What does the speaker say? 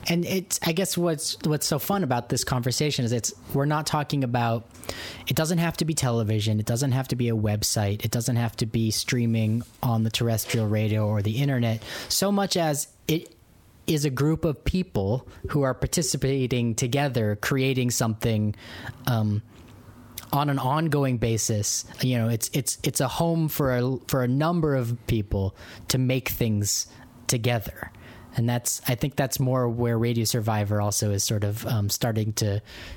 and it's i guess what's what's so fun about this conversation is it's we're not talking about it doesn't have to be television it doesn't have to be a website it doesn't have to be streaming on the terrestrial radio or the internet so much as it is a group of people who are participating together creating something um, on an ongoing basis you know it's it's it's a home for a for a number of people to make things together, and that's—I think—that's more where Radio Survivor also is sort of um, starting to,